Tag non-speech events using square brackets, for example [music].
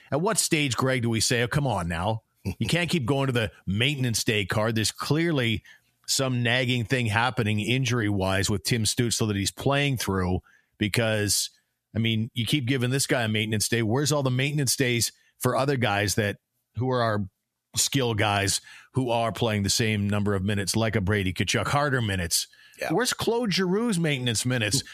At what stage, Greg, do we say, oh, come on now? [laughs] you can't keep going to the maintenance day card. There's clearly some nagging thing happening injury wise with Tim Stutzler that he's playing through. Because I mean, you keep giving this guy a maintenance day. Where's all the maintenance days for other guys that who are our skill guys who are playing the same number of minutes, like a Brady Kachuk, harder minutes? Yeah. Where's Claude Giroux's maintenance minutes?